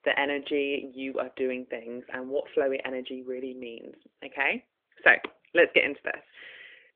the energy you are doing things and what flowy energy really means. Okay? So let's get into this.